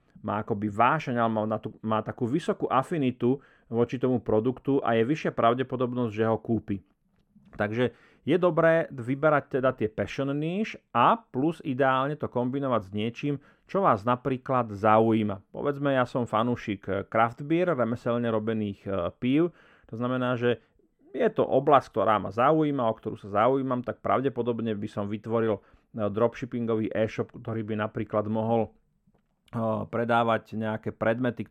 má akoby vášeň alebo má, má, má takú vysokú afinitu voči tomu produktu a je vyššia pravdepodobnosť, že ho kúpi. Takže je dobré vyberať teda tie passion niche a plus ideálne to kombinovať s niečím, čo vás napríklad zaujíma. Povedzme, ja som fanúšik craft beer, remeselne robených pív, to znamená, že je to oblasť, ktorá ma zaujíma, o ktorú sa zaujímam, tak pravdepodobne by som vytvoril dropshippingový e-shop, ktorý by napríklad mohol predávať nejaké predmety,